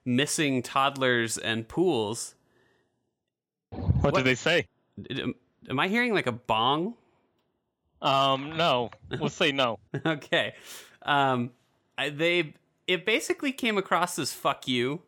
missing toddlers and pools. What, what did they say? Am I hearing like a bong? Um, no. We'll say no. Okay. Um, I, they. It basically came across as fuck you.